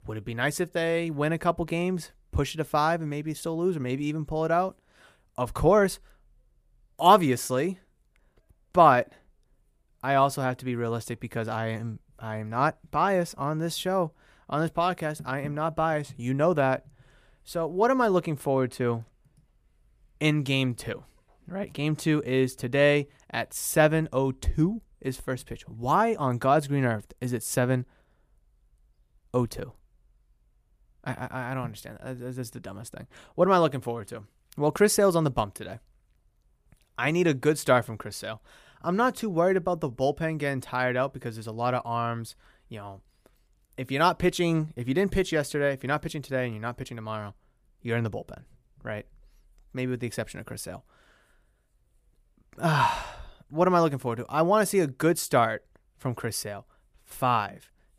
Would it be nice if they win a couple games, push it to 5 and maybe still lose or maybe even pull it out? Of course, obviously, but I also have to be realistic because I am I am not biased on this show. On this podcast, I am not biased. You know that. So, what am I looking forward to in game two? Right? Game two is today at 7.02 is first pitch. Why on God's green earth is it 7.02? I, I, I don't understand. This is the dumbest thing. What am I looking forward to? Well, Chris Sale's on the bump today. I need a good start from Chris Sale. I'm not too worried about the bullpen getting tired out because there's a lot of arms, you know. If you're not pitching, if you didn't pitch yesterday, if you're not pitching today and you're not pitching tomorrow, you're in the bullpen, right? Maybe with the exception of Chris Sale. Uh, what am I looking forward to? I want to see a good start from Chris Sale. Five,